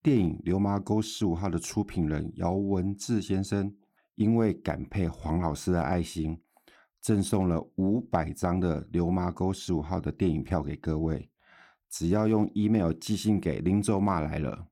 电影《流麻沟十五号》的出品人姚文志先生，因为感佩黄老师的爱心，赠送了五百张的《流麻沟十五号》的电影票给各位。只要用 email 寄信给林周骂来